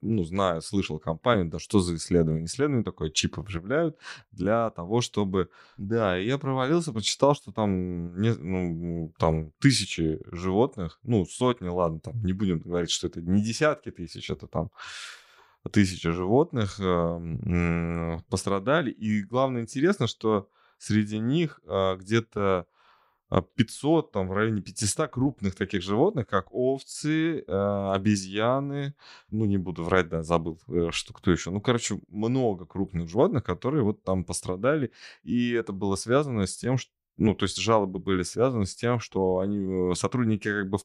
ну, знаю, слышал компанию: да, что за исследование? Исследование такое чипы обживляют для того, чтобы. Да, я провалился, почитал, что там, нет, ну, там тысячи животных, ну, сотни, ладно, там, не будем говорить, что это не десятки тысяч, это там тысячи животных пострадали. И главное, интересно, что. Среди них где-то 500, там в районе 500 крупных таких животных, как овцы, обезьяны, ну не буду врать, да, забыл, что кто еще, ну короче, много крупных животных, которые вот там пострадали, и это было связано с тем, что ну, то есть жалобы были связаны с тем, что они, сотрудники как бы в